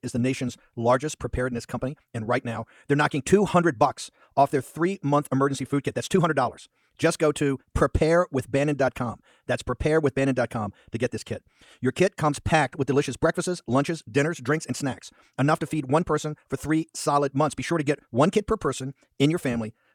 is the nation's largest preparedness company, and right now, they're knocking 200 bucks off their 3-month emergency food kit. That's $200. Just go to preparewithbannon.com. That's preparewithbannon.com to get this kit. Your kit comes packed with delicious breakfasts, lunches, dinners, drinks, and snacks, enough to feed one person for three solid months. Be sure to get one kit per person in your family